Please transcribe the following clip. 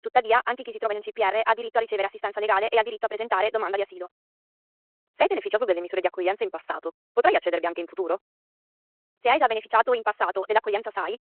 Tuttavia, anche chi si trova in un CPR ha diritto a ricevere assistenza legale e ha diritto a presentare domanda di asilo. Se hai beneficiato delle misure di accoglienza in passato, potrai accedervi anche in futuro? Se hai già beneficiato in passato dell'accoglienza SAI,